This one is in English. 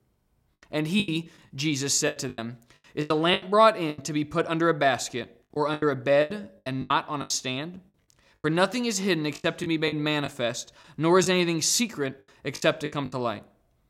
And he, Jesus, said to them, Is a lamp brought in to be put under a basket or under a bed and not on a stand? For nothing is hidden except to be made manifest, nor is anything secret except to come to light.